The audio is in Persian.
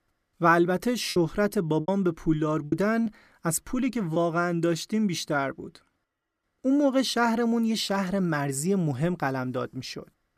و البته شهرت بابام به پولدار بودن از پولی که واقعا داشتیم بیشتر بود اون موقع شهرمون یه شهر مرزی مهم قلمداد میشد